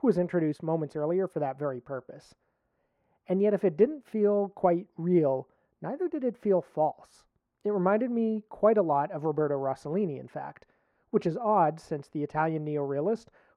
was introduced moments earlier for that very purpose? And yet, if it didn't feel quite real, neither did it feel false. It reminded me quite a lot of Roberto Rossellini, in fact, which is odd since the Italian neorealist